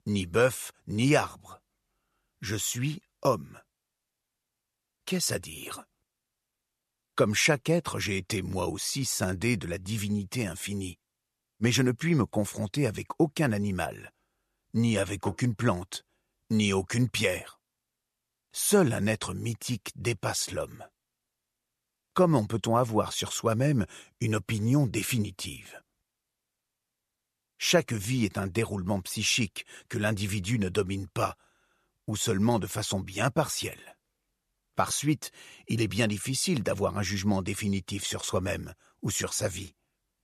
ni bœuf, ni arbre. Je suis homme. Qu'est-ce à dire Comme chaque être, j'ai été moi aussi scindé de la divinité infinie. Mais je ne puis me confronter avec aucun animal, ni avec aucune plante, ni aucune pierre. Seul un être mythique dépasse l'homme. Comment peut-on avoir sur soi-même une opinion définitive Chaque vie est un déroulement psychique que l'individu ne domine pas, ou seulement de façon bien partielle. Par suite, il est bien difficile d'avoir un jugement définitif sur soi-même ou sur sa vie